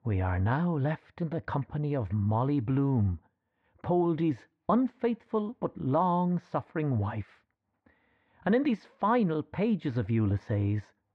We are now left in the company of Molly Bloom, Poldie's unfaithful but long suffering wife. And in these final pages of Ulysses,